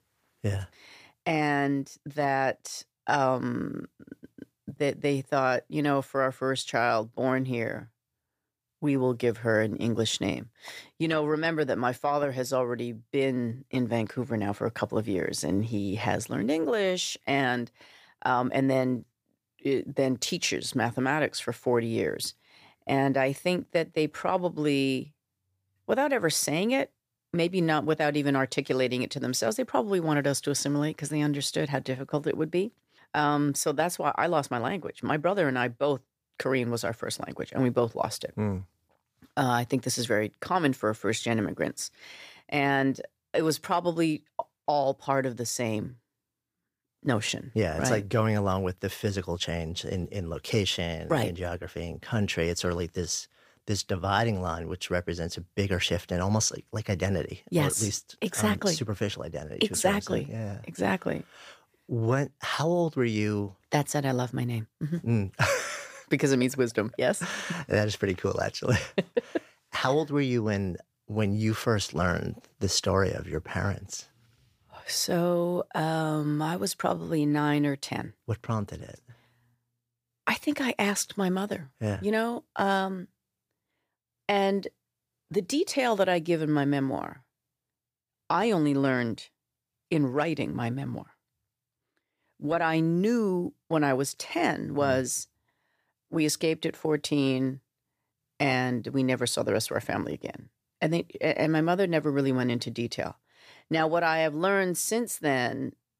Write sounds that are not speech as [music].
and that um, that they thought you know for our first child born here. We will give her an English name. You know, remember that my father has already been in Vancouver now for a couple of years, and he has learned English, and um, and then then teaches mathematics for forty years. And I think that they probably, without ever saying it, maybe not without even articulating it to themselves, they probably wanted us to assimilate because they understood how difficult it would be. Um, so that's why I lost my language. My brother and I both. Korean was our first language and we both lost it. Mm. Uh, I think this is very common for first gen immigrants. And it was probably all part of the same notion. Yeah, right? it's like going along with the physical change in, in location, right. in geography, in country. It's really sort of like this this dividing line which represents a bigger shift in almost like like identity, yes, or at least exactly. um, superficial identity, exactly. Yeah. Exactly. What how old were you? That said I love my name. Mm-hmm. Mm. [laughs] Because it means wisdom. Yes, [laughs] and that is pretty cool, actually. [laughs] How old were you when when you first learned the story of your parents? So um, I was probably nine or ten. What prompted it? I think I asked my mother. Yeah. You know, um, and the detail that I give in my memoir, I only learned in writing my memoir. What I knew when I was ten was. Mm. We escaped at 14 and we never saw the rest of our family again. And they and my mother never really went into detail. Now, what I have learned since then